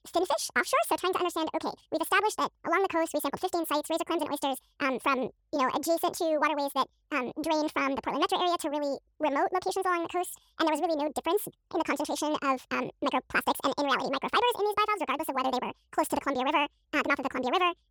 finfish offshore so trying to understand okay we've established that along the coast we sampled 15 sites razor clams and oysters um, from you know adjacent to waterways that um, drain from the portland metro area to really remote locations along the coast and there was really no difference in the concentration of um, microplastics and in reality microfibers in these bivalves regardless of whether they were close to the columbia river uh, the mouth of the columbia river